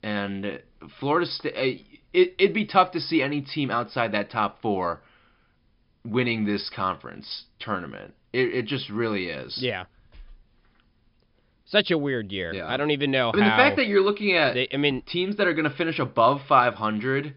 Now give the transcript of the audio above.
and florida State, it, it'd be tough to see any team outside that top four winning this conference tournament it, it just really is yeah such a weird year yeah. i don't even know I mean, how. the fact that you're looking at they, i mean teams that are going to finish above 500